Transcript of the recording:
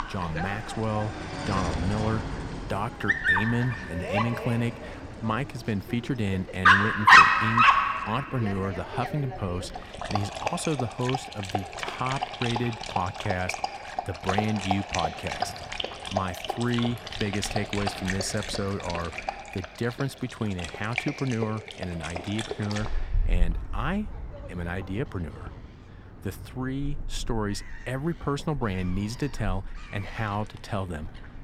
John Maxwell, Donald Miller, Dr. Amen in the Amen Clinic. Mike has been featured in and written for Inc. Entrepreneur, the Huffington Post, and he's also the host of the top rated podcast, The Brand You Podcast. My three biggest takeaways from this episode are the difference between a how to topreneur and an ideapreneur, and I am an ideapreneur. The three stories every personal brand needs to tell and how to tell them.